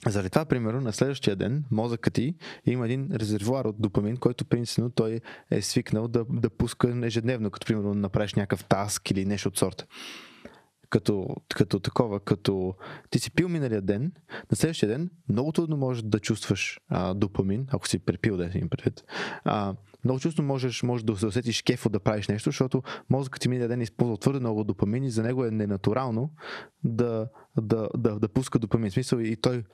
Заради това, примерно, на следващия ден, мозъкът ти има един резервуар от допамин, който, принципно, той е свикнал да, да пуска ежедневно, като, примерно, направиш някакъв таск или нещо от сорта. Като, като, такова, като ти си пил миналия ден, на следващия ден много трудно можеш да чувстваш а, допамин, ако си препил да им е, предвид. А, много чувствено можеш, може да се усетиш кефо да правиш нещо, защото мозъкът ти миналия ден използва твърде много допамин и за него е ненатурално да, да, да, да пуска допамин. смисъл и той,